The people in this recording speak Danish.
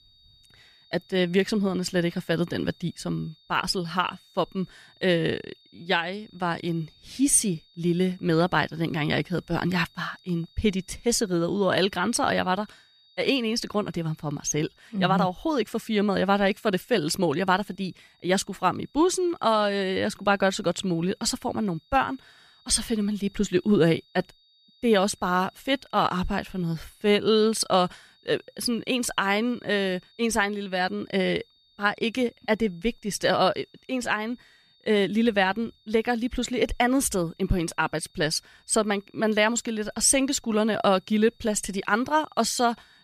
at virksomhederne slet ikke har fattet den værdi, som barsel har for dem. Jeg var en hissi lille medarbejder, dengang jeg ikke havde børn. Jeg var en petitesserede ud over alle grænser, og jeg var der af en eneste grund, og det var for mig selv. Jeg var der overhovedet ikke for firmaet, jeg var der ikke for det fælles mål. Jeg var der fordi, jeg skulle frem i bussen og jeg skulle bare gøre det så godt som muligt. Og så får man nogle børn, og så finder man lige pludselig ud af, at det er også bare fedt at arbejde for noget fælles og sådan ens egen ens egen lille verden bare ikke er det vigtigste. Og ens egen lille verden lægger lige pludselig et andet sted end på ens arbejdsplads, så man man lærer måske lidt at sænke skulderne og give lidt plads til de andre, og så